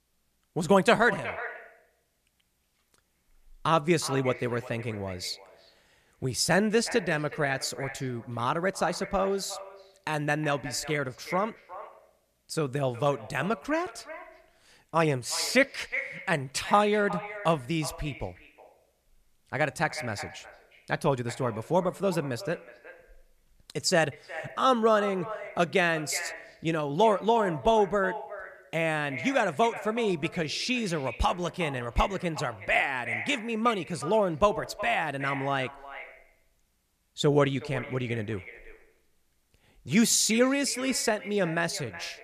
was going to hurt him? Obviously what they were thinking was, we send this to Democrats or to moderates I suppose, and then they'll be scared of Trump, so they'll vote Democrat i am sick and tired of these people i got a text message i told you the story before but for those that missed it it said i'm running against you know Lor- lauren bobert and you got to vote for me because she's a republican and republicans are bad and give me money because lauren bobert's bad and i'm like so what are, you camp- what are you gonna do you seriously sent me a message